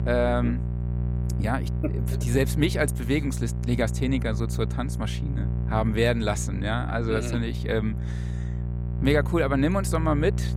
ja, ich, die selbst mich als Bewegungslegastheniker so zur Tanzmaschine haben werden lassen. Ja, Also das finde ich ähm, mega cool. Aber nimm uns doch mal mit